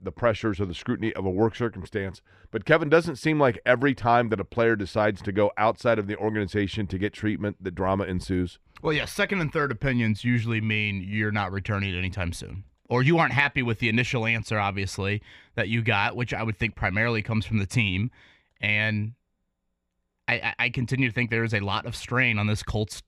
the pressures or the scrutiny of a work circumstance but kevin doesn't seem like every time that a player decides to go outside of the organization to get treatment the drama ensues well yeah second and third opinions usually mean you're not returning anytime soon or you aren't happy with the initial answer obviously that you got which i would think primarily comes from the team and i, I continue to think there is a lot of strain on this